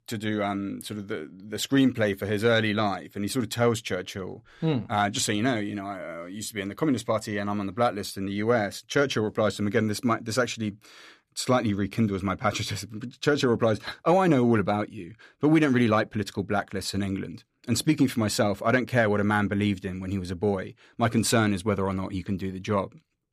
to do um, sort of the, the screenplay for his early life. And he sort of tells Churchill, hmm. uh, just so you know, you know I uh, used to be in the Communist Party and I'm on the blacklist in the US. Churchill replies to him again. This might this actually. Slightly rekindles my patriotism. Churchill replies, Oh, I know all about you, but we don't really like political blacklists in England. And speaking for myself, I don't care what a man believed in when he was a boy. My concern is whether or not he can do the job.